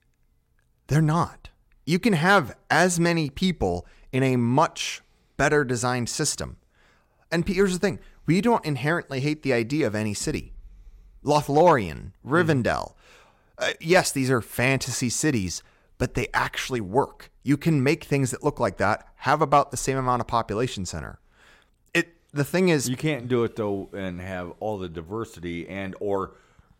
They're not. You can have as many people in a much better designed system. And here's the thing. We don't inherently hate the idea of any city, Lothlorien, Rivendell. Uh, yes, these are fantasy cities, but they actually work. You can make things that look like that have about the same amount of population center. It, the thing is, you can't do it though, and have all the diversity and or